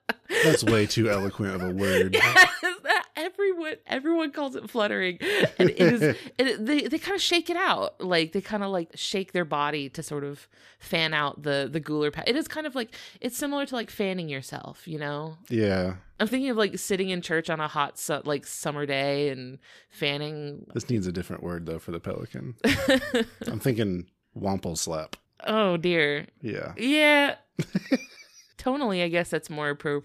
That's way too eloquent of a word. Yeah. what everyone calls it fluttering and it is it, they, they kind of shake it out like they kind of like shake their body to sort of fan out the the ghouler pa- it is kind of like it's similar to like fanning yourself you know yeah i'm thinking of like sitting in church on a hot su- like summer day and fanning this needs a different word though for the pelican i'm thinking wample slap oh dear yeah yeah Tonally, I guess that's more